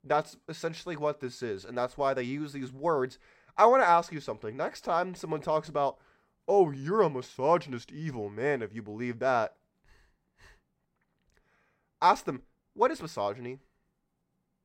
that's essentially what this is, and that's why they use these words. I want to ask you something. Next time someone talks about, oh, you're a misogynist, evil man if you believe that, ask them, what is misogyny?